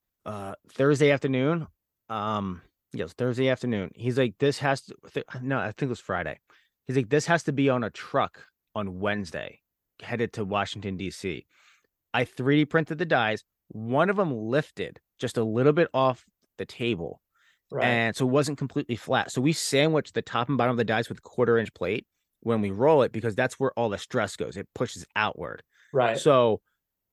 uh, Thursday afternoon. Um, yes, yeah, Thursday afternoon. He's like, This has to, th- no, I think it was Friday. He's like, This has to be on a truck on Wednesday, headed to Washington, DC. I 3D printed the dies, one of them lifted just a little bit off the table. Right. And so it wasn't completely flat. So we sandwiched the top and bottom of the dice with a quarter inch plate when we roll it, because that's where all the stress goes. It pushes outward.